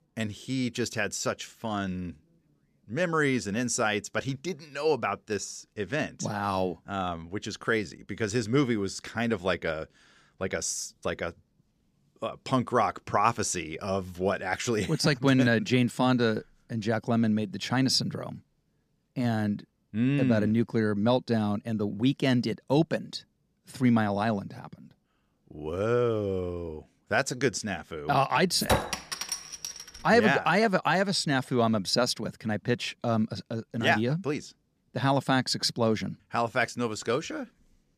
and he just had such fun memories and insights, but he didn't know about this event. Wow, um, which is crazy because his movie was kind of like a, like a, like a, a punk rock prophecy of what actually. it's happened. like when uh, Jane Fonda and Jack Lemmon made the China Syndrome, and mm. about a nuclear meltdown, and the weekend it opened, Three Mile Island happened. Whoa. That's a good snafu. Uh, I'd say. I have yeah. a, I have a. I have a snafu. I'm obsessed with. Can I pitch um, a, a, an yeah, idea? Yeah, please. The Halifax explosion. Halifax, Nova Scotia.